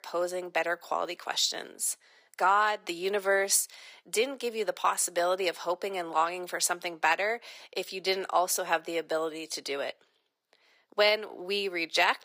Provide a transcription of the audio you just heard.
posing better quality questions. God, the universe, didn't give you the possibility of hoping and longing for something better if you didn't also have the ability to do it. When we